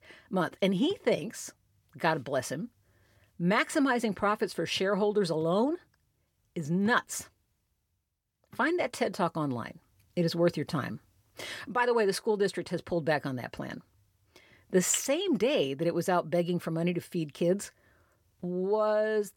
month. and he thinks, God bless him, Maximizing profits for shareholders alone is nuts. Find that TED Talk online. It is worth your time. By the way, the school district has pulled back on that plan. The same day that it was out begging for money to feed kids was